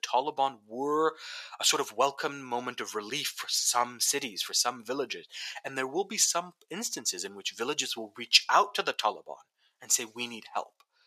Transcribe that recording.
Taliban were a sort of welcome moment of relief for some cities, for some villages. And there will be some instances in which villages will reach out to the Taliban and say, we need help.